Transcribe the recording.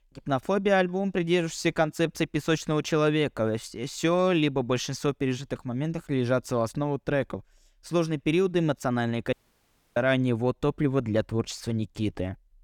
Кипнофобия – альбом, придерживающийся концепции песочного человека. Все, все, либо большинство пережитых моментов, лежат в основу треков. Сложные периоды, эмоциональные кончения, выгорание его топлива для творчества Никиты.